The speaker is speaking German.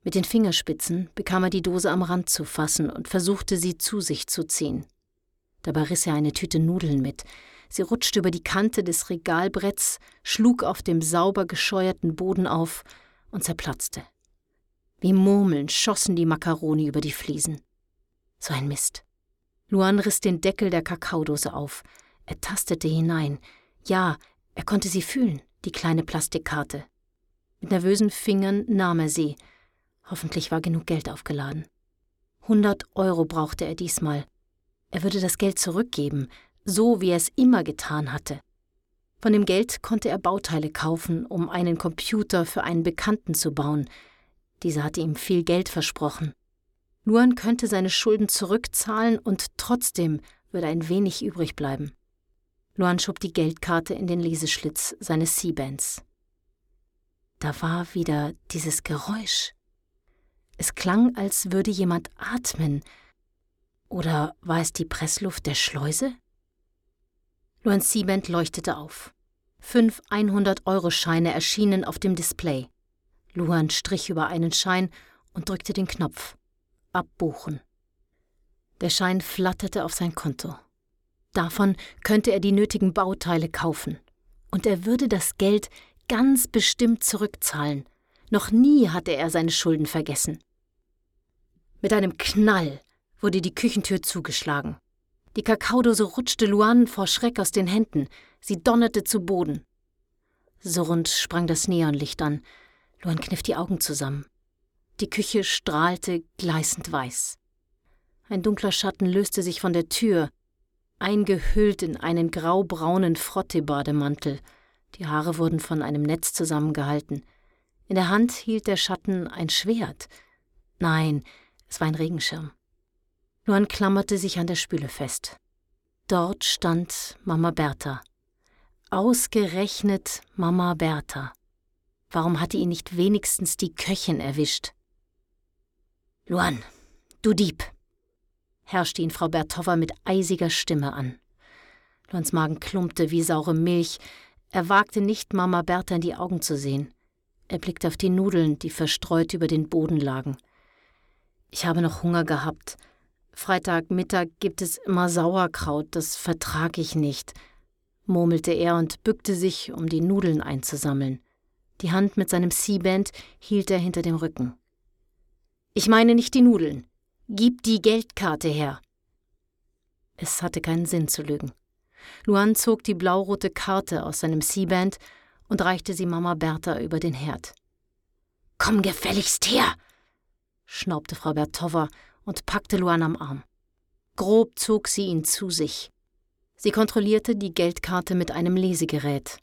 Mit den Fingerspitzen bekam er die Dose am Rand zu fassen und versuchte, sie zu sich zu ziehen. Dabei riss er eine Tüte Nudeln mit. Sie rutschte über die Kante des Regalbretts, schlug auf dem sauber gescheuerten Boden auf und zerplatzte. Wie Murmeln schossen die Makaroni über die Fliesen. So ein Mist. Luan riss den Deckel der Kakaodose auf. Er tastete hinein. Ja, er konnte sie fühlen, die kleine Plastikkarte. Mit nervösen Fingern nahm er sie. Hoffentlich war genug Geld aufgeladen. 100 Euro brauchte er diesmal. Er würde das Geld zurückgeben, so wie er es immer getan hatte. Von dem Geld konnte er Bauteile kaufen, um einen Computer für einen Bekannten zu bauen. Dieser hatte ihm viel Geld versprochen. Luan könnte seine Schulden zurückzahlen und trotzdem würde ein wenig übrig bleiben. Luan schob die Geldkarte in den Leseschlitz seines C-Bands. Da war wieder dieses Geräusch. Es klang, als würde jemand atmen. Oder war es die Pressluft der Schleuse? Luan Siebent leuchtete auf. Fünf 100-Euro-Scheine erschienen auf dem Display. Luan strich über einen Schein und drückte den Knopf. Abbuchen. Der Schein flatterte auf sein Konto. Davon könnte er die nötigen Bauteile kaufen. Und er würde das Geld ganz bestimmt zurückzahlen. Noch nie hatte er seine Schulden vergessen. Mit einem Knall wurde die Küchentür zugeschlagen. Die Kakaodose rutschte Luan vor Schreck aus den Händen, sie donnerte zu Boden. Surrend so sprang das Neonlicht an. Luan kniff die Augen zusammen. Die Küche strahlte gleißend weiß. Ein dunkler Schatten löste sich von der Tür, eingehüllt in einen graubraunen Frottebademantel. Die Haare wurden von einem Netz zusammengehalten. In der Hand hielt der Schatten ein Schwert. Nein, es war ein Regenschirm. Luan klammerte sich an der Spüle fest. Dort stand Mama Bertha. Ausgerechnet Mama Bertha. Warum hatte ihn nicht wenigstens die Köchin erwischt? »Luan, du Dieb«, herrschte ihn Frau Berthover mit eisiger Stimme an. Luans Magen klumpte wie saure Milch, er wagte nicht mama berta in die augen zu sehen er blickte auf die nudeln die verstreut über den boden lagen ich habe noch hunger gehabt freitag mittag gibt es immer sauerkraut das vertrage ich nicht murmelte er und bückte sich um die nudeln einzusammeln die hand mit seinem C-Band hielt er hinter dem rücken ich meine nicht die nudeln gib die geldkarte her es hatte keinen sinn zu lügen Luan zog die blaurote Karte aus seinem C-Band und reichte sie Mama Berta über den Herd. Komm gefälligst her! schnaubte Frau Berthowa und packte Luan am Arm. Grob zog sie ihn zu sich. Sie kontrollierte die Geldkarte mit einem Lesegerät.